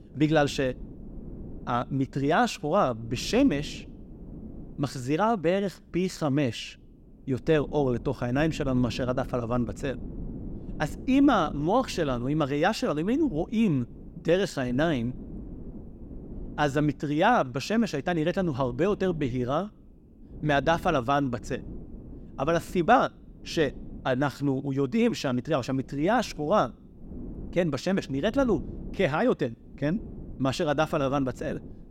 בגלל ש... המטריה השחורה בשמש מחזירה בערך פי חמש יותר אור לתוך העיניים שלנו מאשר הדף הלבן בצל. אז אם המוח שלנו, אם הראייה שלנו, אם היינו רואים דרך העיניים, אז המטריה בשמש הייתה נראית לנו הרבה יותר בהירה מהדף הלבן בצל. אבל הסיבה שאנחנו יודעים שהמטריה, שהמטריה השחורה, כן, בשמש, נראית לנו כהיותר, כן? מאשר הדף הלבן בצל,